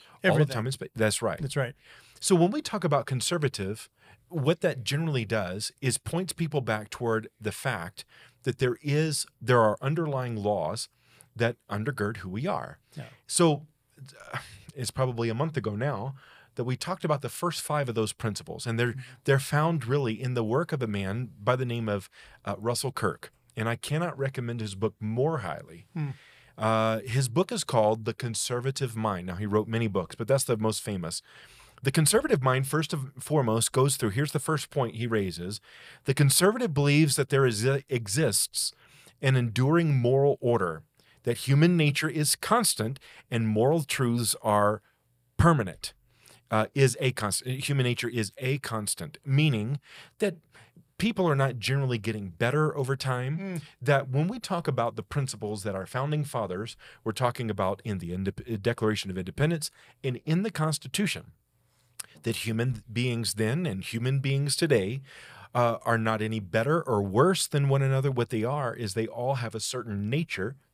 Everything. all the time. That's right. That's right. So when we talk about conservative, what that generally does is points people back toward the fact that there is, there are underlying laws that undergird who we are. Yeah. So it's probably a month ago now, that we talked about the first five of those principles, and they're they're found really in the work of a man by the name of uh, Russell Kirk, and I cannot recommend his book more highly. Hmm. Uh, his book is called The Conservative Mind. Now he wrote many books, but that's the most famous. The conservative mind, first and foremost, goes through. Here's the first point he raises: the conservative believes that there is, exists an enduring moral order, that human nature is constant, and moral truths are permanent. Uh, is a constant, human nature is a constant, meaning that people are not generally getting better over time. Mm. That when we talk about the principles that our founding fathers were talking about in the Indo- Declaration of Independence and in the Constitution, that human beings then and human beings today uh, are not any better or worse than one another. What they are is they all have a certain nature,